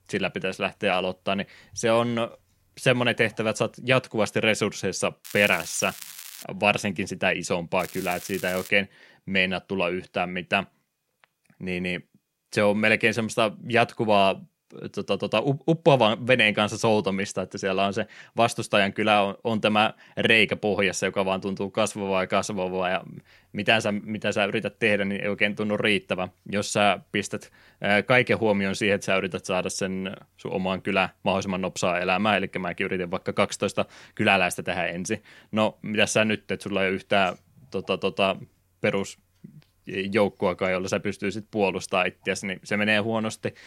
sillä pitäisi lähteä aloittamaan. Niin se on semmoinen tehtävä, että sä jatkuvasti resursseissa perässä, varsinkin sitä isompaa kylää, että siitä ei oikein meinaa tulla yhtään mitään. Niin, niin se on melkein semmoista jatkuvaa tota, tota, uppoavan veneen kanssa soutamista, että siellä on se vastustajan kylä on, on, tämä reikä pohjassa, joka vaan tuntuu kasvavaa ja kasvavaa ja sä, mitä sä, yrität tehdä, niin ei oikein tunnu riittävä, jos sä pistät ää, kaiken huomioon siihen, että sä yrität saada sen sun omaan kylään mahdollisimman nopsaa elämää, eli mäkin yritin vaikka 12 kyläläistä tähän ensin. No, mitä sä nyt, että sulla ei ole yhtään tota, tota perus, joukkua, jolla sä pystyisit puolustaa itseäsi, niin se menee huonosti.